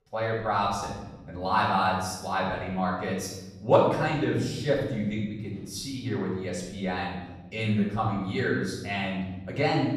player props and and live odds live betting markets what kind of shift do you think we could see here with ESPN in the coming years and again